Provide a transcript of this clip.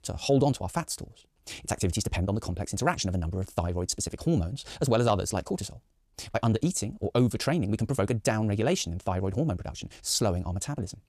to hold on to our fat stores. Its activities depend on the complex interaction of a number of thyroid specific hormones, as well as others like cortisol. By under eating or over training, we can provoke a down regulation in thyroid hormone production, slowing our metabolism.